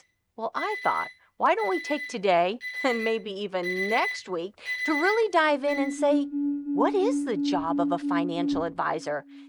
Well, I thought, why don't we take today and maybe even next week to really dive in and say, what is the job of a financial advisor?